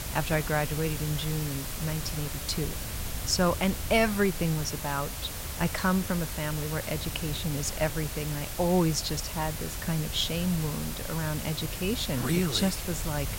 after I graduated in June in 1982. So and everything was about I come from a family where education is everything and I always just had this kind of shame wound around education. Really? It just was